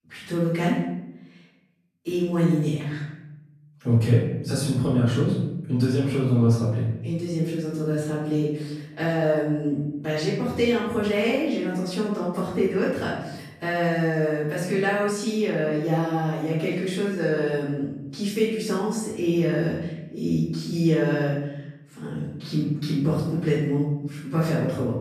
plutôt locale et moins linéaire. Ok, ça c'est une première chose. Une deuxième chose dont on doit se rappeler Une deuxième chose dont on doit se rappeler euh, ben, J'ai porté un projet, j'ai l'intention d'en porter d'autres. Euh, parce que là aussi, il euh, y, a, y a quelque chose euh, qui fait du sens et, euh, et qui, euh, enfin, qui qui me porte complètement. Je peux pas faire autrement.